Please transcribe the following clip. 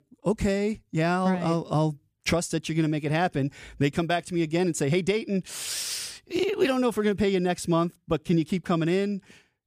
okay yeah i'll, right. I'll, I'll trust that you're going to make it happen they come back to me again and say hey dayton we don't know if we're going to pay you next month but can you keep coming in